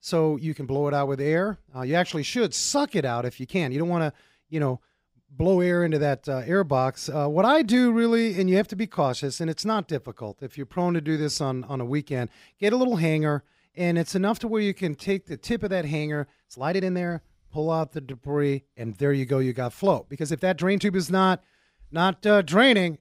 So you can blow it out with air. Uh, you actually should suck it out if you can. You don't want to, you know blow air into that uh, air box uh, what i do really and you have to be cautious and it's not difficult if you're prone to do this on on a weekend get a little hanger and it's enough to where you can take the tip of that hanger slide it in there pull out the debris and there you go you got flow because if that drain tube is not not uh, draining